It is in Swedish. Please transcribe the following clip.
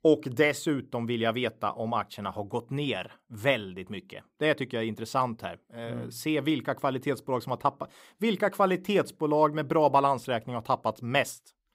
Och dessutom vill jag veta om aktierna har gått ner väldigt mycket. Det tycker jag är intressant här. Mm. Se vilka kvalitetsbolag som har tappat. Vilka kvalitetsbolag med bra balansräkning har tappat mest?